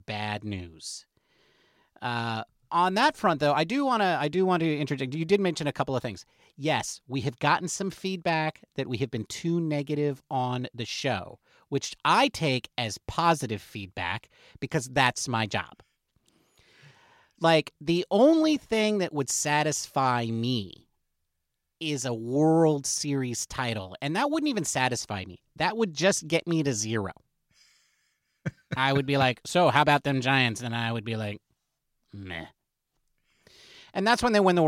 bad news. Uh, on that front, though, I do want to I do want to interject. You did mention a couple of things. Yes, we have gotten some feedback that we have been too negative on the show, which I take as positive feedback because that's my job. Like the only thing that would satisfy me. Is a World Series title, and that wouldn't even satisfy me. That would just get me to zero. I would be like, So, how about them Giants? And I would be like, Meh. And that's when they win the